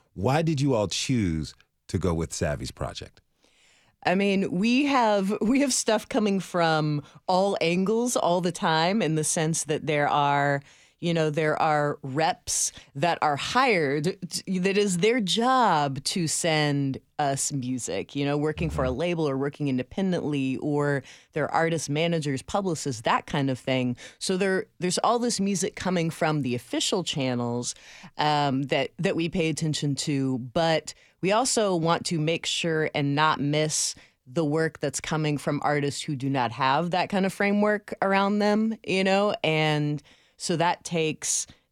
why did you all choose to go with savvy's project i mean we have we have stuff coming from all angles all the time in the sense that there are you know there are reps that are hired; to, that is their job to send us music. You know, working for a label or working independently, or their artists managers, publicists, that kind of thing. So there, there's all this music coming from the official channels um, that that we pay attention to, but we also want to make sure and not miss the work that's coming from artists who do not have that kind of framework around them. You know, and so that takes